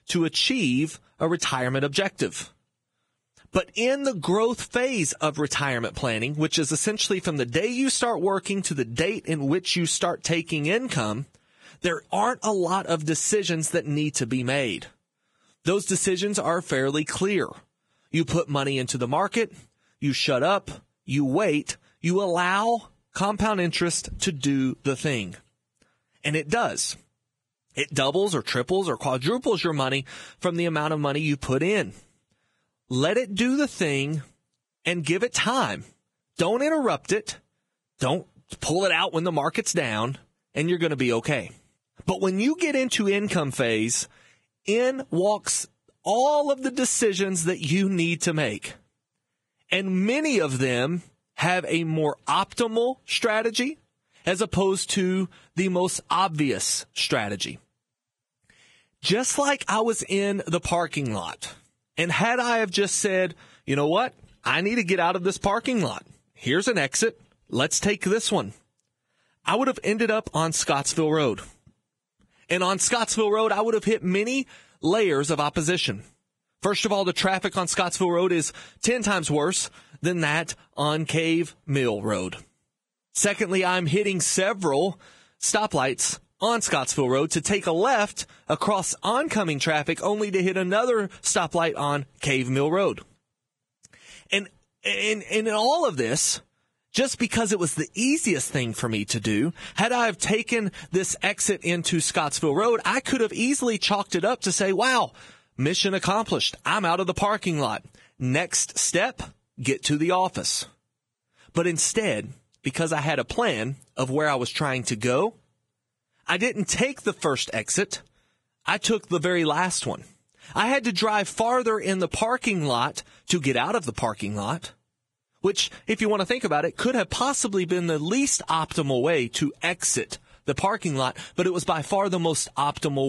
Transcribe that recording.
to achieve a retirement objective. But in the growth phase of retirement planning, which is essentially from the day you start working to the date in which you start taking income, there aren't a lot of decisions that need to be made. Those decisions are fairly clear you put money into the market, you shut up, you wait, you allow compound interest to do the thing and it does. It doubles or triples or quadruples your money from the amount of money you put in. Let it do the thing and give it time. Don't interrupt it. Don't pull it out when the market's down and you're going to be okay. But when you get into income phase, in walks all of the decisions that you need to make. And many of them have a more optimal strategy as opposed to the most obvious strategy. Just like I was in the parking lot, and had I have just said, you know what, I need to get out of this parking lot, here's an exit, let's take this one, I would have ended up on Scottsville Road. And on Scottsville Road, I would have hit many layers of opposition. First of all, the traffic on Scottsville Road is 10 times worse than that on Cave Mill Road. Secondly, I'm hitting several stoplights on Scottsville Road to take a left across oncoming traffic only to hit another stoplight on Cave Mill Road. And in all of this, just because it was the easiest thing for me to do, had I have taken this exit into Scottsville Road, I could have easily chalked it up to say, "Wow, mission accomplished. I'm out of the parking lot. Next step, get to the office." But instead, because I had a plan of where I was trying to go. I didn't take the first exit, I took the very last one. I had to drive farther in the parking lot to get out of the parking lot, which, if you want to think about it, could have possibly been the least optimal way to exit the parking lot, but it was by far the most optimal